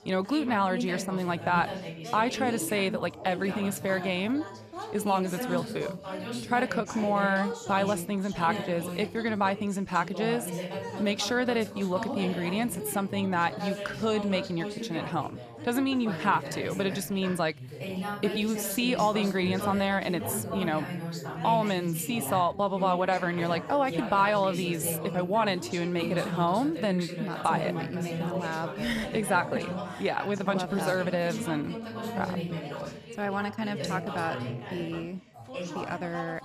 you know, a gluten allergy or something like that. I try to say that like everything is fair game as long as it's real food. Try to cook more, buy less things in packages. If you're gonna buy things in packages, make sure that if you look at the ingredients, it's something that you could make in your kitchen at home. Doesn't mean you have to, but it just means like if you see all the ingredients on there and it's, you know, almonds, sea salt, blah, blah, blah, whatever, and you're like, oh, I could buy all of these if I wanted to and make mm-hmm. it at home, then not buy something it. that you make in a lab. exactly. Yeah. With a bunch of preservatives that. and Crap. Mm-hmm. So I want to kind of talk about the the other